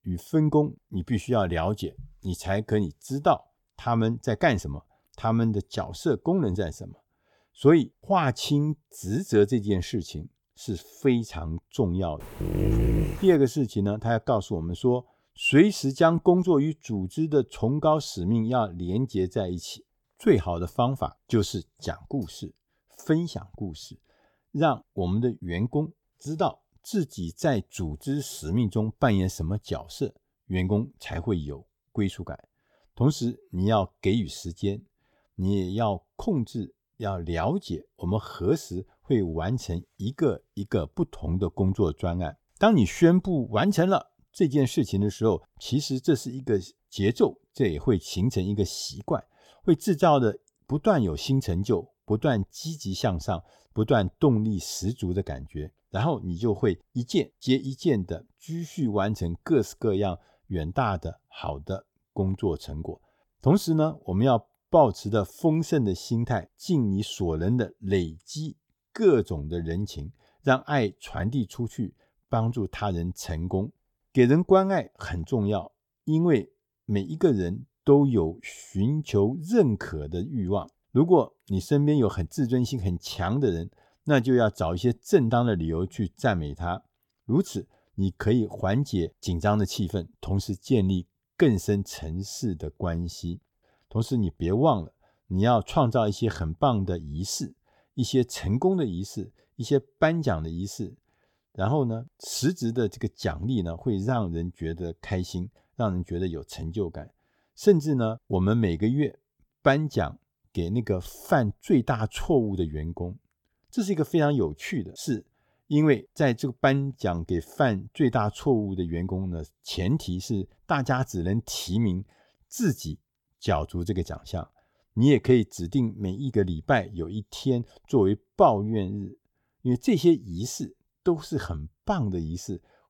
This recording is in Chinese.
与分工，你必须要了解，你才可以知道他们在干什么，他们的角色功能在什么。所以，划清职责这件事情是非常重要的。第二个事情呢，他要告诉我们说，随时将工作与组织的崇高使命要连接在一起。最好的方法就是讲故事，分享故事，让我们的员工知道自己在组织使命中扮演什么角色，员工才会有归属感。同时，你要给予时间，你也要控制。要了解我们何时会完成一个一个不同的工作专案。当你宣布完成了这件事情的时候，其实这是一个节奏，这也会形成一个习惯，会制造的不断有新成就、不断积极向上、不断动力十足的感觉。然后你就会一件接一件的继续完成各式各样远大的好的工作成果。同时呢，我们要。保持的丰盛的心态，尽你所能的累积各种的人情，让爱传递出去，帮助他人成功。给人关爱很重要，因为每一个人都有寻求认可的欲望。如果你身边有很自尊心很强的人，那就要找一些正当的理由去赞美他。如此，你可以缓解紧张的气氛，同时建立更深层次的关系。同时，你别忘了，你要创造一些很棒的仪式，一些成功的仪式，一些颁奖的仪式。然后呢，辞职的这个奖励呢，会让人觉得开心，让人觉得有成就感。甚至呢，我们每个月颁奖给那个犯最大错误的员工，这是一个非常有趣的。是因为在这个颁奖给犯最大错误的员工呢，前提是大家只能提名自己。角逐这个奖项，你也可以指定每一个礼拜有一天作为抱怨日，因为这些仪式都是很棒的仪式